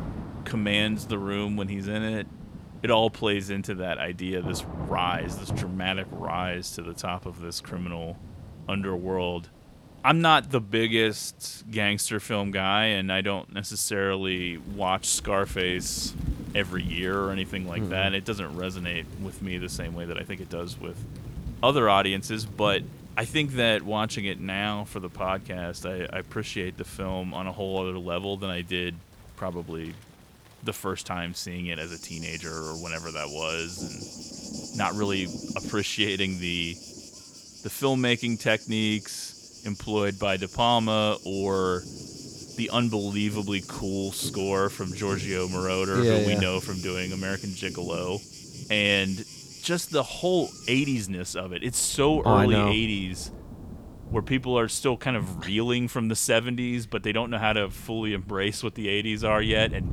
commands the room when he's in it, it all plays into that idea this rise, this dramatic rise to the top of this criminal underworld. I'm not the biggest gangster film guy, and I don't necessarily watch Scarface every year or anything like mm-hmm. that. It doesn't resonate with me the same way that I think it does with other audiences. But I think that watching it now for the podcast, I, I appreciate the film on a whole other level than I did, probably the first time seeing it as a teenager or whenever that was, and not really appreciating the the filmmaking techniques employed by De Palma or the unbelievably cool score from Giorgio Moroder, yeah, who yeah. we know from doing American Gigolo, and just the whole 80s-ness of it. It's so oh, early 80s where people are still kind of reeling from the 70s, but they don't know how to fully embrace what the 80s are yet and